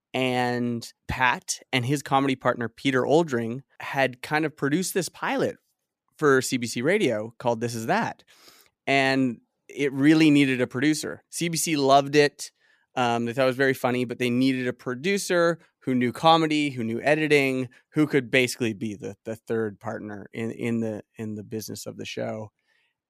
And Pat and his comedy partner, Peter Oldring, had kind of produced this pilot for CBC Radio called This Is That. And it really needed a producer. CBC loved it. Um, they thought it was very funny, but they needed a producer who knew comedy, who knew editing, who could basically be the, the third partner in, in, the, in the business of the show.